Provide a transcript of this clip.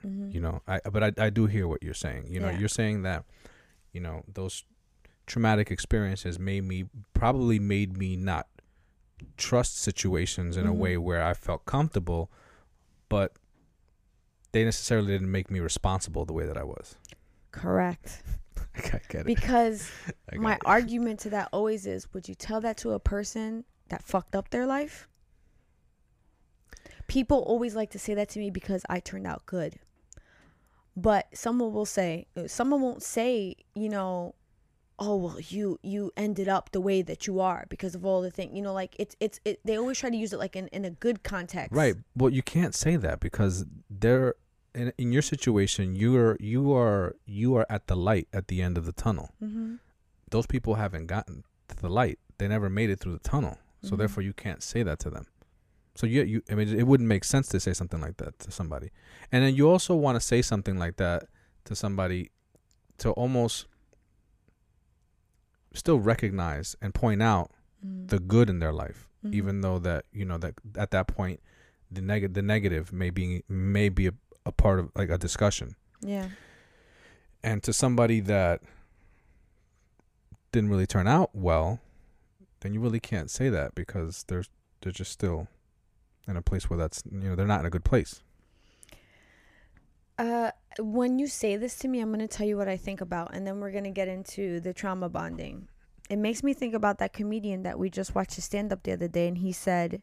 you know I. but I, I do hear what you're saying you know yeah. you're saying that you know, those traumatic experiences made me probably made me not trust situations in mm-hmm. a way where I felt comfortable, but they necessarily didn't make me responsible the way that I was. Correct. I get because it. Because my it. argument to that always is, would you tell that to a person that fucked up their life? People always like to say that to me because I turned out good. But someone will say someone won't say you know oh well you you ended up the way that you are because of all the things you know like it's it's it, they always try to use it like in, in a good context right Well you can't say that because they' in, in your situation you are you are you are at the light at the end of the tunnel mm-hmm. those people haven't gotten to the light they never made it through the tunnel so mm-hmm. therefore you can't say that to them. So, you, you I mean, it wouldn't make sense to say something like that to somebody. And then you also want to say something like that to somebody to almost still recognize and point out mm. the good in their life, mm-hmm. even though that, you know, that at that point, the, neg- the negative may be, may be a, a part of like a discussion. Yeah. And to somebody that didn't really turn out well, then you really can't say that because they're, they're just still. In a place where that's, you know, they're not in a good place. Uh When you say this to me, I'm going to tell you what I think about, and then we're going to get into the trauma bonding. It makes me think about that comedian that we just watched a stand up the other day, and he said,